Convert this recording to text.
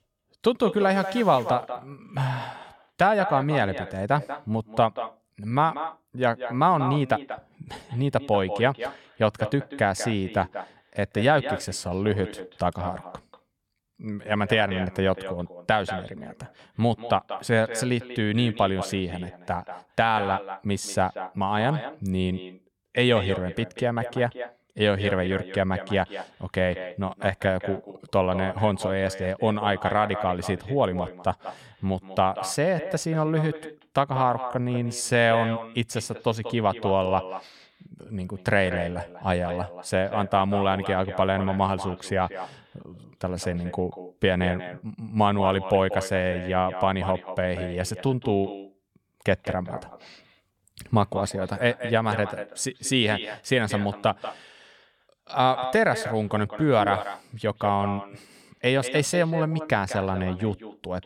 Tuntuu kyllä ihan kivalta... Tämä jakaa mielipiteitä, mutta mä, ja on niitä, niitä poikia, jotka tykkää siitä, että jäykkiksessä on lyhyt taakaharukka. Ja mä tiedän, että jotkut on täysin eri mieltä, mutta se, se liittyy niin paljon siihen, että täällä, missä mä ajan, niin ei ole hirveän pitkiä mäkiä, ei ole hirveän jyrkkiä mäkiä, okei, okay, no ehkä joku tuollainen Honzo ESD on aika radikaali siitä huolimatta, mutta se, että siinä on lyhyt takahaarukka, niin se on itse asiassa tosi kiva tuolla niinku treileillä ajalla. Se antaa mulle ainakin aika paljon enemmän mahdollisuuksia tällaiseen niin pieneen manuaalipoikaseen ja panihoppeihin ja se tuntuu ketterämmältä makuasioita, e, jämähdetä si- siihen sinänsä, mutta äh, uh, teräsrunkoinen pyörä, joka on, ei, os, ei se ei ole mulle mikään sellainen juttu,